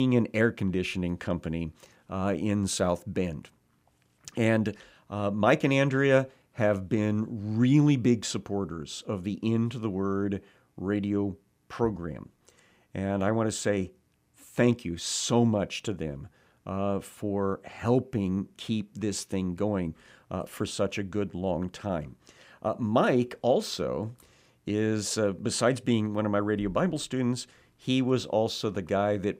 and Air Conditioning Company uh, in South Bend. And uh, Mike and Andrea have been really big supporters of the Into the Word radio program. And I want to say, thank you so much to them uh, for helping keep this thing going uh, for such a good long time uh, mike also is uh, besides being one of my radio bible students he was also the guy that